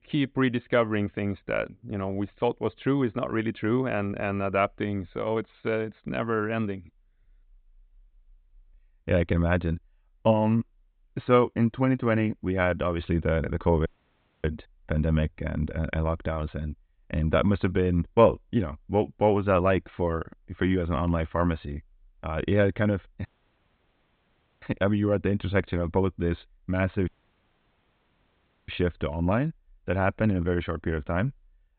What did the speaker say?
keep rediscovering things that you know we thought was true is not really true and, and adapting, so it's uh, it's never ending. Yeah, I can imagine. Um, so in 2020, we had obviously the the COVID pandemic and, and lockdowns, and and that must have been well. You know, what what was that like for, for you as an online pharmacy? Uh, you had kind of I mean, you were at the intersection of both this massive shift to online that happened in a very short period of time,